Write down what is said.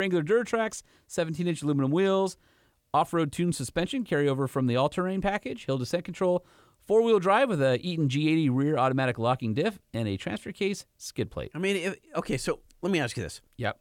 Duratracs, 17-inch aluminum wheels, off-road tuned suspension carryover from the All-Terrain Package, hill descent control, four-wheel drive with a Eaton G80 rear automatic locking diff and a transfer case skid plate. I mean, if, okay, so let me ask you this. Yep.